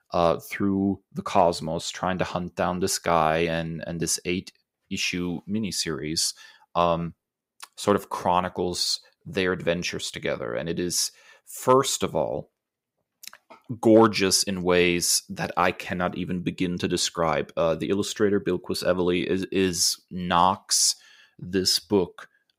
uh, through the cosmos trying to hunt down this guy, and and this eight issue miniseries um, sort of chronicles their adventures together, and it is first of all gorgeous in ways that I cannot even begin to describe. Uh, the illustrator Bilquis Evely is is knocks this book